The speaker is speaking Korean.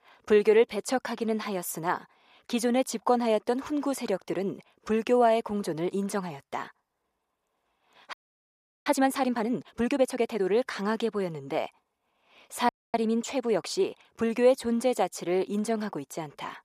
불교를 배척하기는 하였으나, 기존에 집권하였던 훈구 세력들은 불교와의 공존을 인정하였다. 하지만 사림파는 불교 배척의 태도를 강하게 보였는데, 사림인 최부 역시 불교의 존재 자체를 인정하고 있지 않다.